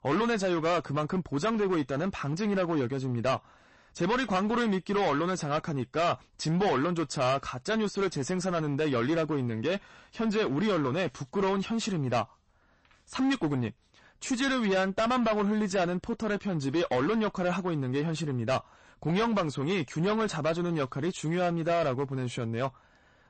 언론의 자유가 그만큼 보장되고 있다는 방증이라고 여겨집니다. 재벌이 광고를 믿기로 언론을 장악하니까 진보 언론조차 가짜 뉴스를 재생산하는 데 열리라고 있는 게 현재 우리 언론의 부끄러운 현실입니다. 삼육고군님 취재를 위한 땀한 방울 흘리지 않은 포털의 편집이 언론 역할을 하고 있는 게 현실입니다. 공영방송이 균형을 잡아주는 역할이 중요합니다라고 보내주셨네요.